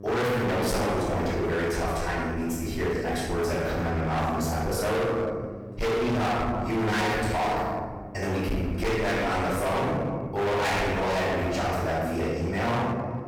Or, if you know someone who's going through a very tough time who needs to hear the next words that are coming out of my mouth in this episode, hit me up. You and I can talk, and then we can get them on the phone, or I can go ahead and reach out to them via email,